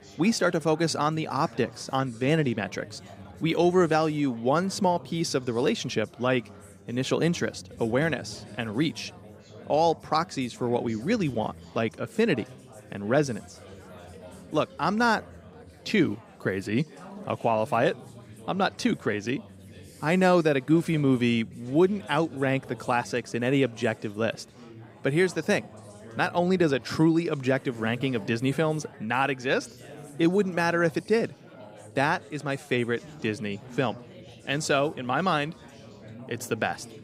we start to focus on the optics, on vanity metrics. We overvalue one small piece of the relationship, like initial interest, awareness, and reach, all proxies for what we really want, like affinity and resonance. Look, I'm not too crazy. I'll qualify it. I'm not too crazy. I know that a goofy movie wouldn't outrank the classics in any objective list. But here's the thing not only does a truly objective ranking of Disney films not exist, it wouldn't matter if it did. That is my favorite Disney film. And so, in my mind, it's the best.